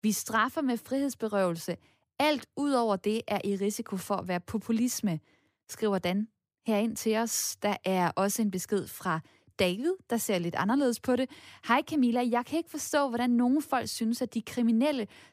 Vi straffer med frihedsberøvelse. Alt ud over det er i risiko for at være populisme, skriver Dan. Herind til os, der er også en besked fra David, der ser lidt anderledes på det. Hej Camilla, jeg kan ikke forstå, hvordan nogle folk synes, at de kriminelle